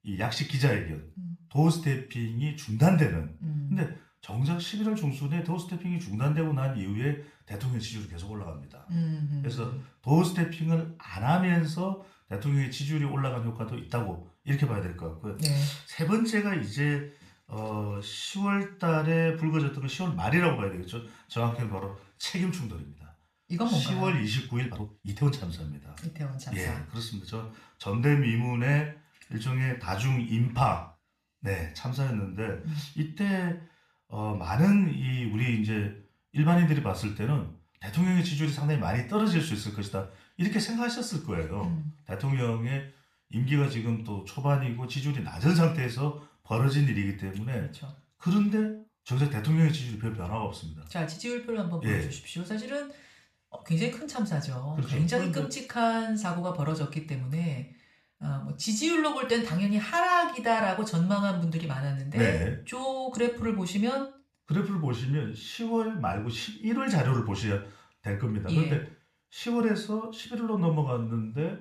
이 약식 기자회견 음. 도스태핑이 중단되는. 그데 음. 정작 11월 중순에 더 스태핑이 중단되고 난 이후에 대통령의 지지율이 계속 올라갑니다. 음, 음, 그래서 더 스태핑을 안 하면서 대통령의 지지율이 올라간 효과도 있다고 이렇게 봐야 될것 같고요. 예. 세 번째가 이제 어, 10월달에 불거졌던 건 10월 말이라고 봐야 되겠죠. 정확히는 바로 책임 충돌입니다. 이건 뭔가요? 10월 29일 바로 이태원 참사입니다. 이태원 참사. 예, 그렇습니다. 저 전대미문의 일종의 다중인파 네 참사였는데 음. 이때... 어~ 많은 이~ 우리 이제 일반인들이 봤을 때는 대통령의 지지율이 상당히 많이 떨어질 수 있을 것이다 이렇게 생각하셨을 거예요 음. 대통령의 임기가 지금 또 초반이고 지지율이 낮은 상태에서 벌어진 일이기 때문에 그렇죠. 그런데 정작 대통령의 지지율이 별 변화가 없습니다 자 지지율표를 한번 보여주십시오 예. 사실은 굉장히 큰 참사죠 그렇죠. 굉장히 그런데... 끔찍한 사고가 벌어졌기 때문에 아, 뭐 지지율로 볼땐 당연히 하락이다라고 전망한 분들이 많았는데 쪼 네. 그래프를 보시면 그래프를 보시면 10월 말고 11월 자료를 보셔야 될 겁니다. 예. 그런데 10월에서 11월로 넘어갔는데